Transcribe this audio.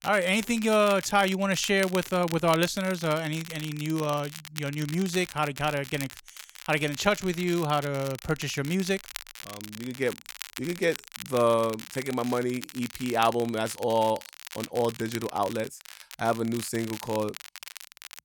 All right. Anything, uh, Ty, you want to share with uh, with our listeners? Uh, any any new uh, your new music? How to, how to get in, how to get in touch with you? How to purchase your music? Um, you can get you can get the Taking My Money EP album. That's all on all digital outlets. I have a new single called